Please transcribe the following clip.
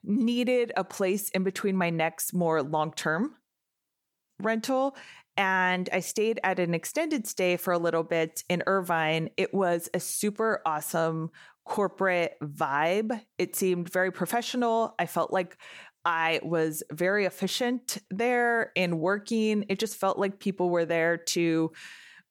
needed a place in between my next more long term rental and i stayed at an extended stay for a little bit in irvine it was a super awesome corporate vibe it seemed very professional i felt like i was very efficient there in working it just felt like people were there to